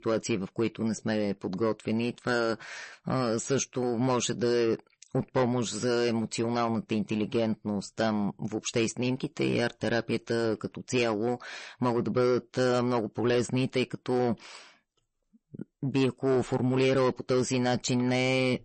в които не сме подготвени. Това а, също може да е от помощ за емоционалната интелигентност там въобще и снимките и арт-терапията като цяло могат да бъдат много полезни, тъй като Бих го формулирала по този начин. Не е